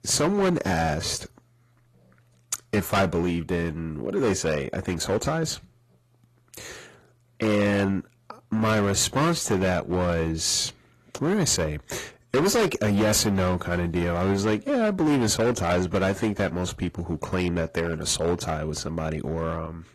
someone asked if I believed in what did they say? I think soul ties. And my response to that was what did I say? It was like a yes and no kind of deal. I was like, yeah, I believe in soul ties, but I think that most people who claim that they're in a soul tie with somebody or um,